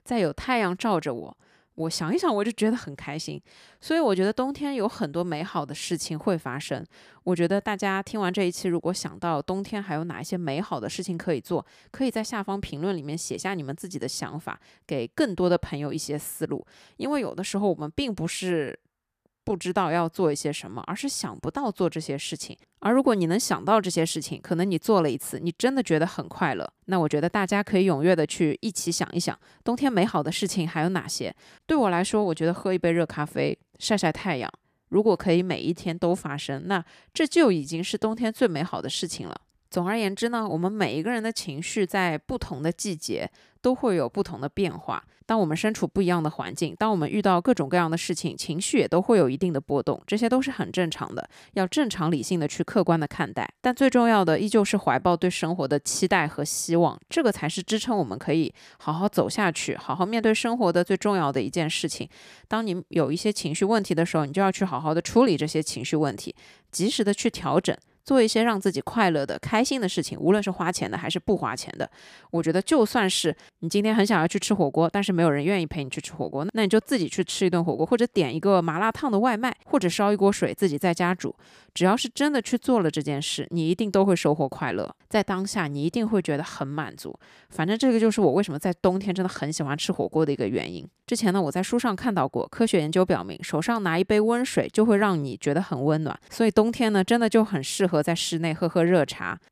再有太阳照着我。我想一想，我就觉得很开心，所以我觉得冬天有很多美好的事情会发生。我觉得大家听完这一期，如果想到冬天还有哪一些美好的事情可以做，可以在下方评论里面写下你们自己的想法，给更多的朋友一些思路。因为有的时候我们并不是。不知道要做一些什么，而是想不到做这些事情。而如果你能想到这些事情，可能你做了一次，你真的觉得很快乐。那我觉得大家可以踊跃的去一起想一想，冬天美好的事情还有哪些？对我来说，我觉得喝一杯热咖啡，晒晒太阳，如果可以每一天都发生，那这就已经是冬天最美好的事情了。总而言之呢，我们每一个人的情绪在不同的季节都会有不同的变化。当我们身处不一样的环境，当我们遇到各种各样的事情，情绪也都会有一定的波动，这些都是很正常的，要正常理性的去客观的看待。但最重要的依旧是怀抱对生活的期待和希望，这个才是支撑我们可以好好走下去、好好面对生活的最重要的一件事情。当你有一些情绪问题的时候，你就要去好好的处理这些情绪问题，及时的去调整。做一些让自己快乐的、开心的事情，无论是花钱的还是不花钱的。我觉得，就算是你今天很想要去吃火锅，但是没有人愿意陪你去吃火锅，那你就自己去吃一顿火锅，或者点一个麻辣烫的外卖，或者烧一锅水自己在家煮。只要是真的去做了这件事，你一定都会收获快乐，在当下你一定会觉得很满足。反正这个就是我为什么在冬天真的很喜欢吃火锅的一个原因。之前呢，我在书上看到过，科学研究表明，手上拿一杯温水就会让你觉得很温暖，所以冬天呢，真的就很适。合。和在室内喝喝热茶